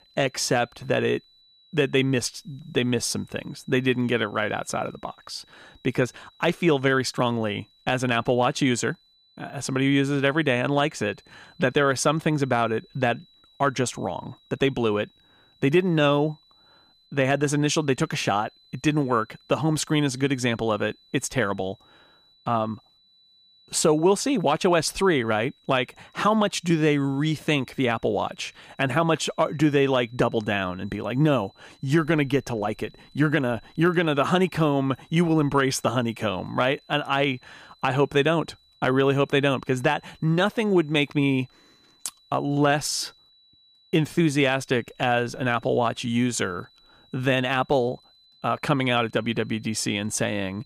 accept that it? that they missed they missed some things. They didn't get it right outside of the box. Because I feel very strongly as an Apple Watch user, as somebody who uses it every day and likes it, that there are some things about it that are just wrong. That they blew it. They didn't know they had this initial they took a shot. It didn't work. The home screen is a good example of it. It's terrible. Um so we'll see watch os 3 right like how much do they rethink the apple watch and how much are, do they like double down and be like no you're gonna get to like it you're gonna you're gonna the honeycomb you will embrace the honeycomb right and i i hope they don't i really hope they don't because that nothing would make me uh, less enthusiastic as an apple watch user than apple uh, coming out at WWDC and saying